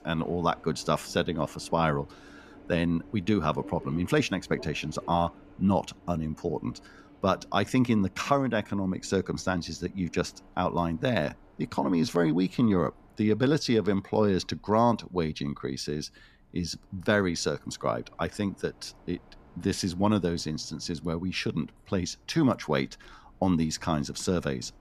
and all that good stuff, setting off a spiral, then we do have a problem. inflation expectations are not unimportant. but i think in the current economic circumstances that you've just outlined there, the economy is very weak in europe. the ability of employers to grant wage increases, is very circumscribed. I think that it this is one of those instances where we shouldn't place too much weight on these kinds of surveys